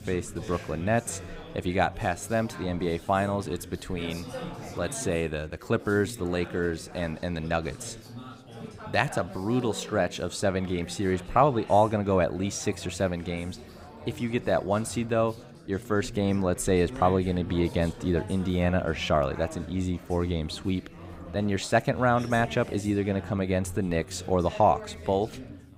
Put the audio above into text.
face the Brooklyn Nets. If you got past them to the NBA Finals, it's between, let's say, the, the Clippers, the Lakers, and, and the Nuggets. That's a brutal stretch of seven game series, probably all going to go at least six or seven games. If you get that one seed, though, your first game, let's say, is probably gonna be against either Indiana or Charlotte. That's an easy four-game sweep. Then your second round matchup is either gonna come against the Knicks or the Hawks, both